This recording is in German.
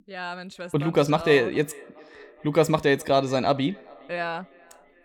mein und Lukas macht ja so. jetzt Lukas macht er jetzt gerade sein Abi ja